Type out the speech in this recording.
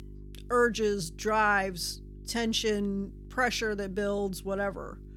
urges, drives tension, pressure that builds, whatever.